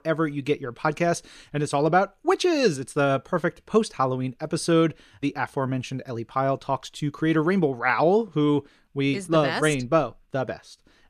you get your podcast And it's all about witches. It's the perfect post Halloween episode. The aforementioned Ellie Pyle talks to creator Rainbow Rowell, who we love the Rainbow the best